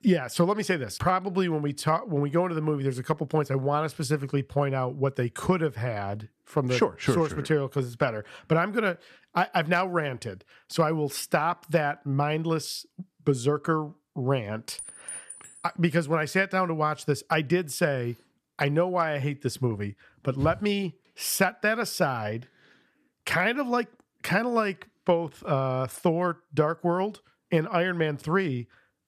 yeah. So let me say this. Probably when we talk, when we go into the movie, there's a couple points I want to specifically point out what they could have had from the sure, sure, source sure, material because sure. it's better. But I'm going to, I've now ranted. So I will stop that mindless berserker rant because when I sat down to watch this, I did say, I know why I hate this movie, but yeah. let me set that aside, kind of like, kind of like, both uh, Thor Dark World and Iron Man 3